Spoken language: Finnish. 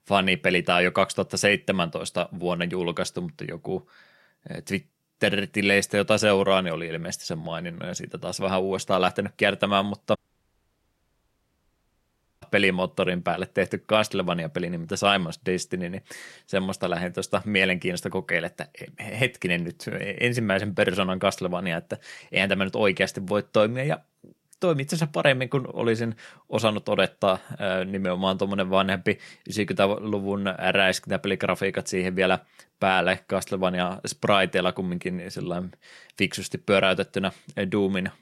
Tämä on jo 2017 vuonna julkaistu, mutta joku Twitter-tileistä, jota seuraan, niin oli ilmeisesti sen maininnut ja siitä taas vähän uudestaan lähtenyt kiertämään, mutta pelimoottorin päälle tehty Castlevania-peli nimeltä Simon's Destiny, niin semmoista lähdin tuosta mielenkiinnosta kokeilemaan, että hetkinen nyt ensimmäisen personan kaslevania, että eihän tämä nyt oikeasti voi toimia ja toimi itse asiassa paremmin kuin olisin osannut odottaa nimenomaan tuommoinen vanhempi 90-luvun rs siihen vielä päälle Castlevania Spriteella kumminkin niin fiksusti pyöräytettynä Doomin,